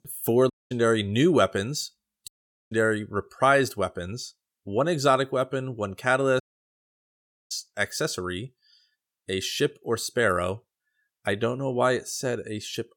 Four legendary new weapons, two legendary reprised weapons, one exotic weapon, one catalyst, accessory, a ship or sparrow. I don't know why it said a ship